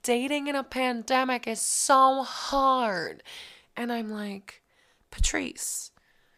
dating in a pandemic is so hard and i'm like patrice